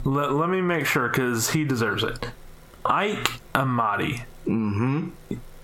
Let Let me make sure because he deserves it. Ike Amadi. Hmm.